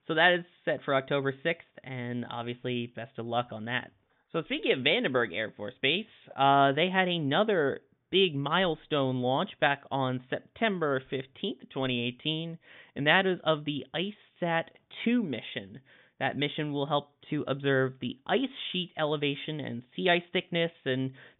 so that is set for October sixth and obviously best of luck on that. So, speaking of Vandenberg Air Force Base, uh, they had another big milestone launch back on September 15th, 2018, and that is of the ICESAT 2 mission. That mission will help to observe the ice sheet elevation and sea ice thickness and